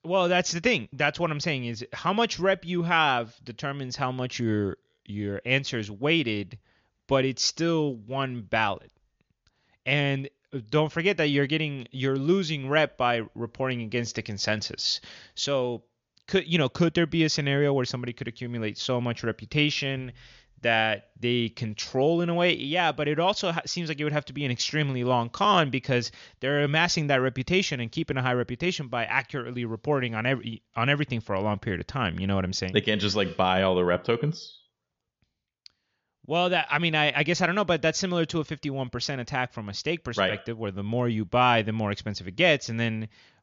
well that's the thing that's what I'm saying is how much rep you have determines how much you're your answer is weighted but it's still one ballot and don't forget that you're getting you're losing rep by reporting against the consensus so could you know could there be a scenario where somebody could accumulate so much reputation that they control in a way yeah but it also ha- seems like it would have to be an extremely long con because they're amassing that reputation and keeping a high reputation by accurately reporting on every on everything for a long period of time you know what i'm saying they can't just like buy all the rep tokens well, that, I mean, I, I guess I don't know, but that's similar to a 51% attack from a stake perspective, right. where the more you buy, the more expensive it gets. And then